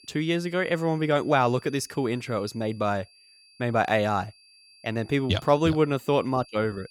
two years ago, everyone would be going, "Wow look at this cool intro it was made by made by AI and then people yep, probably yep. wouldn't have thought much yep. over it,